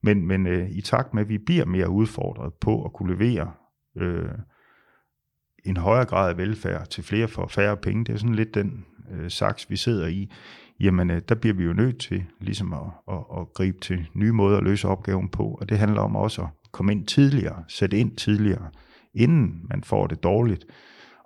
men, men øh, i takt med, at vi bliver mere udfordret på at kunne levere øh, en højere grad af velfærd til flere for færre penge, det er sådan lidt den øh, saks, vi sidder i, Jamen, der bliver vi jo nødt til ligesom at, at, at gribe til nye måder at løse opgaven på. Og det handler om også at komme ind tidligere, sætte ind tidligere, inden man får det dårligt.